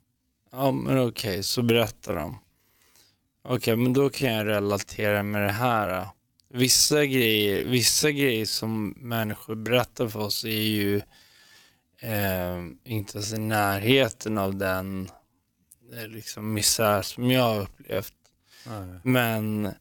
Ja men Okej, okay, så berätta de. Okej, okay, men då kan jag relatera med det här. Då. Vissa grejer, vissa grejer som människor berättar för oss är ju eh, inte ens i närheten av den liksom, misär som jag har upplevt. Nej. Men